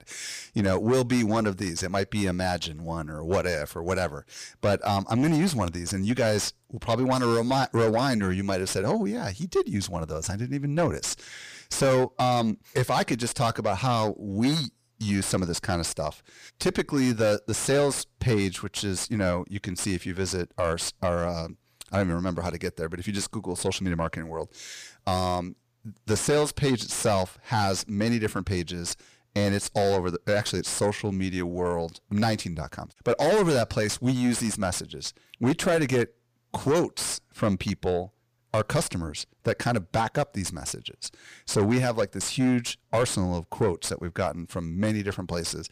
you know, will be one of these. It might be imagine one or what if or whatever, but um, I'm going to use one of these. And you guys will probably want to rewind, or you might have said, oh, yeah, he did use one of those. I didn't even notice. So um, if I could just talk about how we, use some of this kind of stuff typically the the sales page which is you know you can see if you visit our our uh, I don't even remember how to get there but if you just google social media marketing world um, the sales page itself has many different pages and it's all over the actually it's social media world 19.com but all over that place we use these messages we try to get quotes from people our customers that kind of back up these messages so we have like this huge arsenal of quotes that we've gotten from many different places